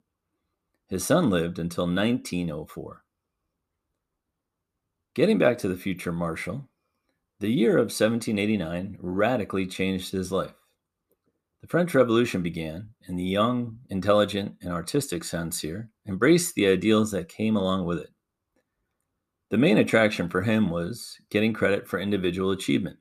His son lived until 1904. Getting back to the future marshal, the year of 1789 radically changed his life. The French Revolution began, and the young, intelligent, and artistic Saint embraced the ideals that came along with it. The main attraction for him was getting credit for individual achievement,